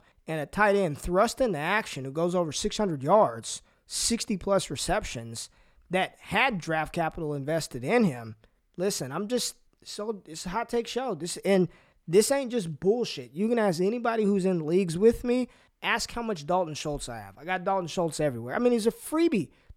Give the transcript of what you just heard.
and a tight end thrust into action who goes over six hundred yards, sixty plus receptions that had draft capital invested in him. Listen, I'm just so it's a hot take show. This and this ain't just bullshit. You can ask anybody who's in leagues with me, ask how much Dalton Schultz I have. I got Dalton Schultz everywhere. I mean he's a freebie.